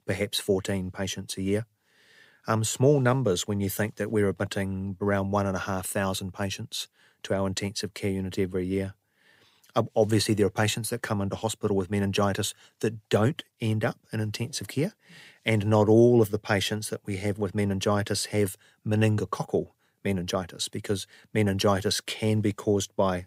perhaps 14 patients a year. Um, small numbers when you think that we're admitting around 1,500 patients to our intensive care unit every year obviously there are patients that come into hospital with meningitis that don't end up in intensive care and not all of the patients that we have with meningitis have meningococcal meningitis because meningitis can be caused by